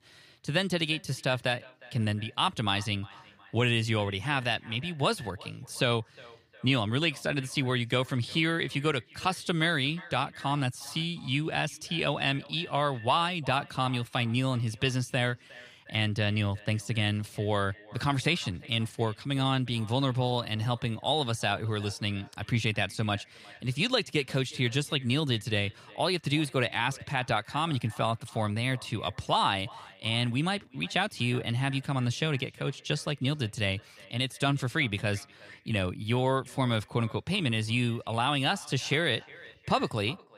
to then dedicate to stuff that can then be optimizing what it is you already have that maybe was working. So, Neil, I'm really excited to see where you go from here. If you go to customary.com, that's C U S T O M E R Y.com, you'll find Neil and his business there and uh, neil thanks again for the conversation and for coming on being vulnerable and helping all of us out who are listening i appreciate that so much and if you'd like to get coached here just like neil did today all you have to do is go to askpat.com and you can fill out the form there to apply and we might reach out to you and have you come on the show to get coached just like neil did today and it's done for free because you know your form of quote unquote payment is you allowing us to share it publicly